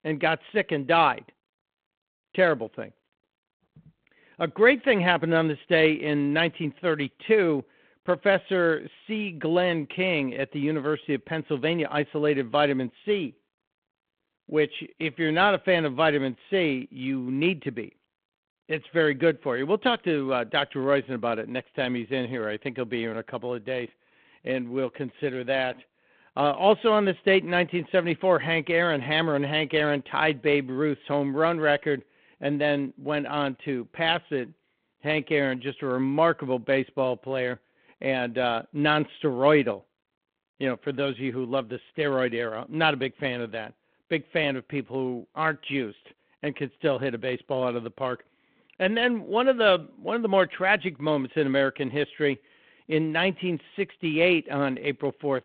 and got sick and died. Terrible thing. A great thing happened on this day in 1932. Professor C. Glenn King at the University of Pennsylvania isolated vitamin C, which, if you're not a fan of vitamin C, you need to be. It's very good for you. We'll talk to uh, Dr. Roizen about it next time he's in here. I think he'll be here in a couple of days, and we'll consider that. Uh, also on the state in 1974, Hank Aaron, Hammer and Hank Aaron tied Babe Ruth's home run record and then went on to pass it. Hank Aaron, just a remarkable baseball player. And uh, non-steroidal, you know, for those of you who love the steroid era, not a big fan of that. Big fan of people who aren't juiced and can still hit a baseball out of the park. And then one of the one of the more tragic moments in American history, in 1968, on April